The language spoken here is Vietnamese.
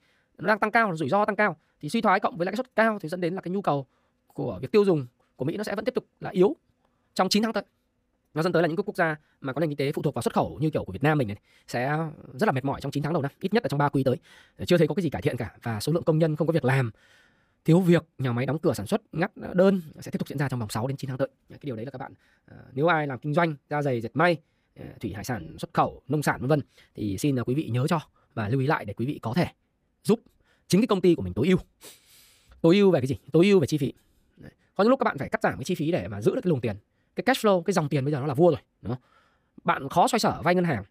Nó đang tăng cao, nó rủi ro tăng cao Thì suy thoái cộng với lại cái suất cao Thì dẫn đến là cái nhu cầu của việc tiêu dùng của Mỹ Nó sẽ vẫn tiếp tục là yếu trong 9 tháng tới Nó dẫn tới là những cái quốc gia Mà có nền kinh tế phụ thuộc vào xuất khẩu như kiểu của Việt Nam mình này Sẽ rất là mệt mỏi trong 9 tháng đầu năm Ít nhất là trong 3 quý tới chưa thấy có cái gì cải thiện cả Và số lượng công nhân không có việc làm Thiếu việc Nhà máy đóng cửa sản xuất Ngắt đơn Sẽ tiếp tục diễn ra trong vòng 6 đến 9 tháng tới Cái điều đấy là các bạn Nếu ai làm kinh doanh Da dày, dệt may Thủy hải sản xuất khẩu Nông sản vân vân Thì xin quý vị nhớ cho Và lưu ý lại để quý vị có thể Giúp Chính cái công ty của mình tối ưu tối ưu về cái gì tối ưu về chi phí. Đấy. Có những lúc các bạn phải cắt giảm cái chi phí để mà giữ được cái luồng tiền, cái cash flow, cái dòng tiền bây giờ nó là vua rồi. Đúng không? Bạn khó xoay sở vay ngân hàng,